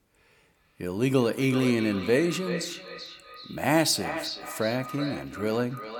illegal alien invasions, massive fracking and drilling